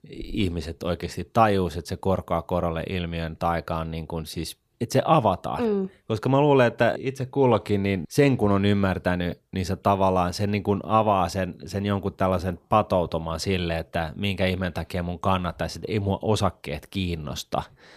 ihmiset oikeasti tajuu, että se korkaa korolle ilmiön taikaan, niin siis, että se avataan. Mm. Koska mä luulen, että itse kullakin niin sen kun on ymmärtänyt, niin se tavallaan sen niin kuin avaa sen, sen jonkun tällaisen patoutumaan sille, että minkä ihmeen takia mun kannattaisi, että ei mua osakkeet kiinnosta.